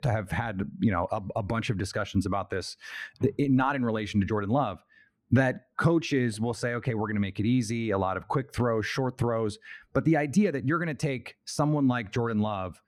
i have had you know a bunch of discussions about this not in relation to jordan love that coaches will say okay we're going to make it easy a lot of quick throws short throws but the idea that you're going to take someone like jordan love